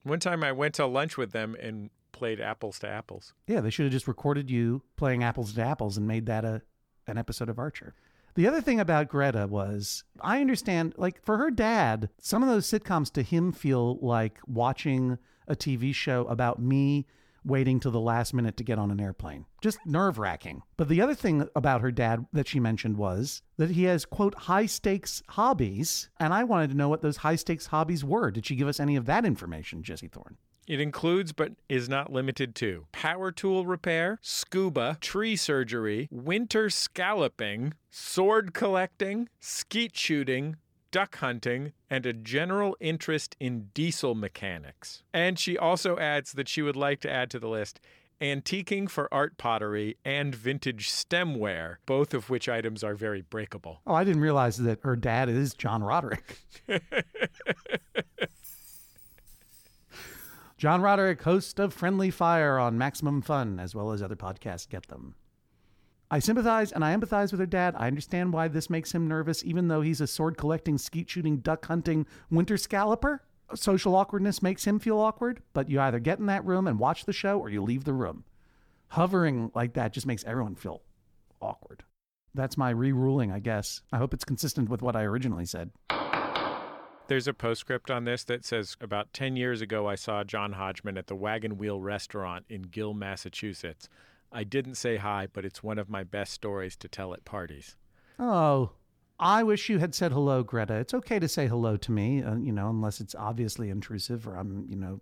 One time I went to lunch with them and played apples to apples. Yeah, they should have just recorded you playing apples to apples and made that a an episode of Archer. The other thing about Greta was I understand like for her dad, some of those sitcoms to him feel like watching a TV show about me waiting till the last minute to get on an airplane. Just nerve-wracking. But the other thing about her dad that she mentioned was that he has quote high stakes hobbies and I wanted to know what those high stakes hobbies were. Did she give us any of that information, Jesse Thorne? It includes, but is not limited to, power tool repair, scuba, tree surgery, winter scalloping, sword collecting, skeet shooting, duck hunting, and a general interest in diesel mechanics. And she also adds that she would like to add to the list antiquing for art pottery and vintage stemware, both of which items are very breakable. Oh, I didn't realize that her dad is John Roderick. John Roderick, host of Friendly Fire on Maximum Fun, as well as other podcasts, get them. I sympathize and I empathize with her dad. I understand why this makes him nervous, even though he's a sword collecting, skeet shooting, duck hunting winter scalloper. Social awkwardness makes him feel awkward, but you either get in that room and watch the show or you leave the room. Hovering like that just makes everyone feel awkward. That's my re ruling, I guess. I hope it's consistent with what I originally said. There's a postscript on this that says, About 10 years ago, I saw John Hodgman at the Wagon Wheel Restaurant in Gill, Massachusetts. I didn't say hi, but it's one of my best stories to tell at parties. Oh, I wish you had said hello, Greta. It's okay to say hello to me, you know, unless it's obviously intrusive or I'm, you know,